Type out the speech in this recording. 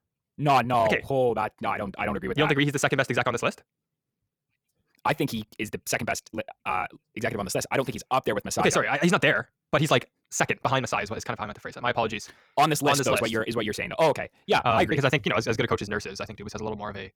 no, no, okay, hold oh, that. No, I don't, I don't agree with that. You don't agree? He's the second best exec on this list. I think he is the second best li- uh, executive on this list. I don't think he's up there with Masai. Okay, though. sorry, I, I, he's not there, but he's like second behind Masai. Is what is kind of how I meant to phrase that. My apologies. On this list, on this though, list. Is what you're is what you're saying, though. Oh, Okay, yeah, um, I agree. Because I think you know, as, as good a coach as nurses, I think Dubas has a little more of a. I